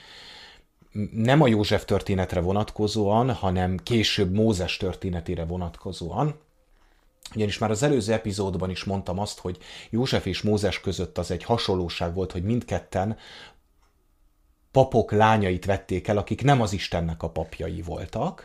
nem a József történetre vonatkozóan, hanem később Mózes történetére vonatkozóan. Ugyanis már az előző epizódban is mondtam azt, hogy József és Mózes között az egy hasonlóság volt, hogy mindketten papok lányait vették el, akik nem az Istennek a papjai voltak.